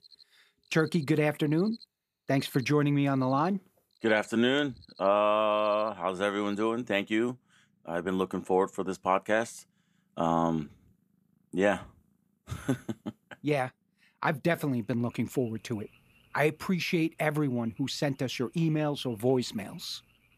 turkey good afternoon thanks for joining me on the line good afternoon uh, how's everyone doing thank you i've been looking forward for this podcast um, yeah yeah i've definitely been looking forward to it I appreciate everyone who sent us your emails or voicemails.